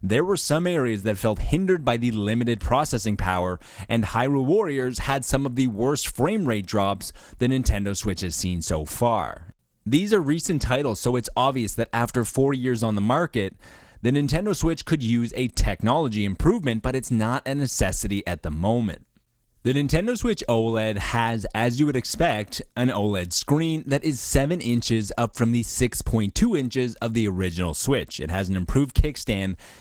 there were some areas that felt hindered by the limited processing power, and Hyrule Warriors had some of the worst frame rate drops the Nintendo Switch has seen so far. These are recent titles, so it's obvious that after four years on the market, the Nintendo Switch could use a technology improvement, but it's not a necessity at the moment. The Nintendo Switch OLED has, as you would expect, an OLED screen that is 7 inches up from the 6.2 inches of the original Switch. It has an improved kickstand